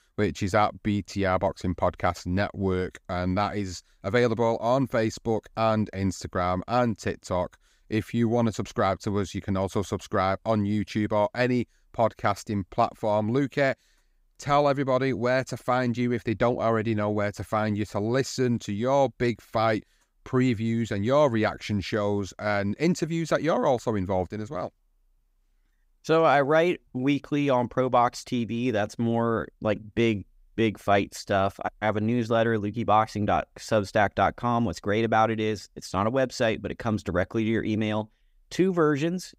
which is at btr boxing podcast network and that is available on facebook and instagram and tiktok if you want to subscribe to us you can also subscribe on youtube or any podcasting platform luke tell everybody where to find you if they don't already know where to find you to listen to your big fight Previews and your reaction shows and interviews that you're also involved in as well. So, I write weekly on Pro Box TV. That's more like big, big fight stuff. I have a newsletter, lukeyboxing.substack.com. What's great about it is it's not a website, but it comes directly to your email. Two versions.